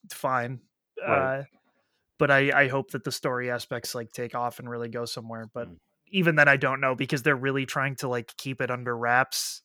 fine. Right. uh But I, I hope that the story aspects, like, take off and really go somewhere. But mm. even then, I don't know because they're really trying to, like, keep it under wraps.